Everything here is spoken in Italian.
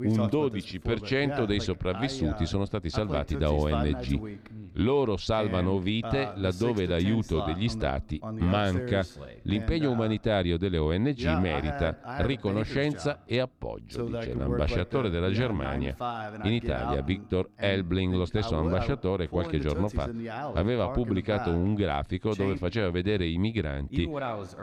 Un 12% dei sopravvissuti sono stati salvati da ONG. Loro salvano vite laddove l'aiuto degli Stati manca. L'impegno umanitario delle ONG merita riconoscenza e appoggio, dice l'ambasciatore della Germania in Italia, Viktor Elbling. Lo stesso ambasciatore, qualche giorno fa, aveva pubblicato un grafico dove faceva vedere i migranti